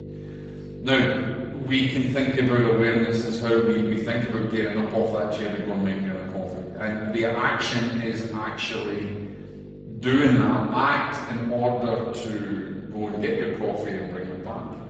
Now we can think about awareness as how we, we think about getting up off that chair to go and make a kind of coffee, and the action is actually doing that act in order to go and get your coffee and bring it back.